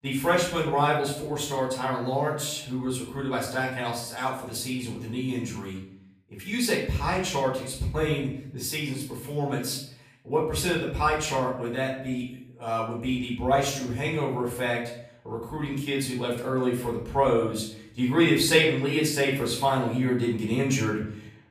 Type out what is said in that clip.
The freshman rivals four-star Tyron Lawrence, who was recruited by Stackhouse, is out for the season with a knee injury. If you use a pie chart to explain the season's performance, what percent of the pie chart would that be, uh, would be the Bryce Drew hangover effect, or recruiting kids who left early for the pros? Do you agree that if Savin Lee had stayed for his final year and didn't get injured,